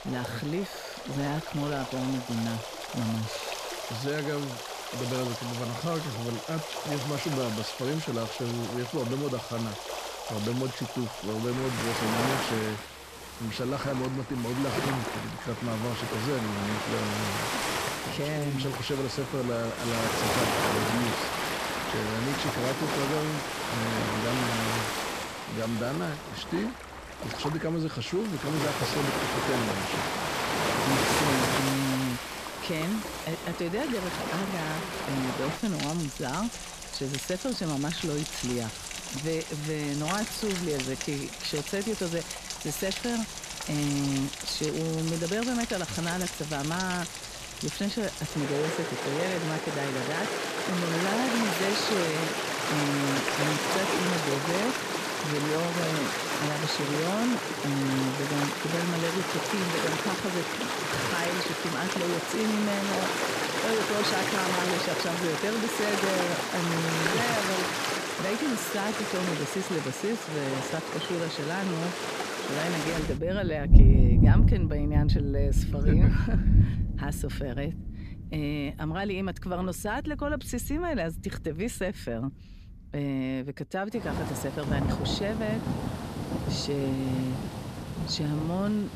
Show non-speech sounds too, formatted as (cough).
להחליף, זה היה כמו לעבור מדינה, ממש. זה, אגב, נדבר על זה כמובן אחר כך, אבל את, יש משהו בספרים שלך שיש פה הרבה מאוד הכנה, הרבה מאוד שיתוף, הרבה מאוד זה שאני מניח שלמשל לך היה מאוד מתאים, מאוד להכין, כאילו, לקראת מעבר שכזה, אני מניח ב... כן. אני חושב, למשל, חושב על הספר, על, על הצבא ועל הגיוס. שאני, כשקראתי אותו, אגב, וגם גם דנה, אשתי, אז חשבתי כמה זה חשוב וכמה זה היה חסר בתקופתנו, למשל. מקסים. אה, כן. אתה יודע, דרך אגב, אה, באופן נורא מוזר, שזה ספר שממש לא הצליח. ו, ונורא עצוב לי על זה, כי כשהוצאתי אותו, זה זה ספר אה, שהוא מדבר באמת על הכנה לצבא. מה... לפני שאת מגייסת את הילד, מה כדאי לדעת? הוא נולד מזה שאני אה, קצת אימא דבק, וליאור אה, היה בשריון, אה, וגם קיבל מלא ריתוקים, וגם ככה זה חיל שכמעט לא יוצאים ממנו. לא יודעת, ראש אכ"א אמר לי שעכשיו זה יותר בסדר, אני (laughs) זה, אבל... והייתי נוסעת איתו מבסיס לבסיס, וסבתא שולה שלנו, שאולי נגיע לדבר עליה, כי גם כן בעניין של ספרים. (laughs) הסופרת, אמרה לי, אם את כבר נוסעת לכל הבסיסים האלה, אז תכתבי ספר. וכתבתי ככה את הספר, ואני חושבת ש... שהמון